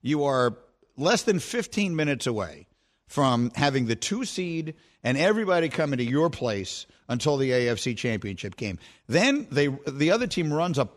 you are less than 15 minutes away from having the two seed and everybody come into your place until the afc championship game. then they, the other team runs a